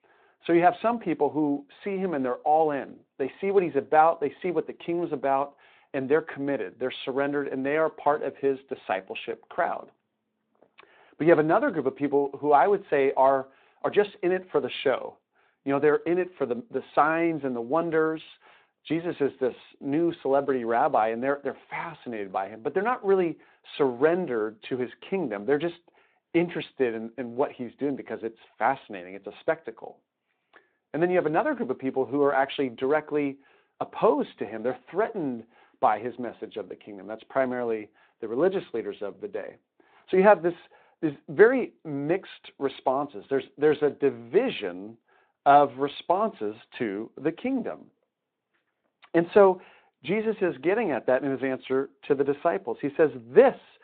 so you have some people who see him and they're all in. They see what he's about, they see what the king was about, and they're committed. They're surrendered and they are part of his discipleship crowd. But you have another group of people who I would say are, are just in it for the show. You know, they're in it for the, the signs and the wonders. Jesus is this new celebrity rabbi and they're they're fascinated by him, but they're not really surrendered to his kingdom. They're just interested in, in what he's doing because it's fascinating. It's a spectacle and then you have another group of people who are actually directly opposed to him they're threatened by his message of the kingdom that's primarily the religious leaders of the day so you have this, this very mixed responses there's, there's a division of responses to the kingdom and so jesus is getting at that in his answer to the disciples he says this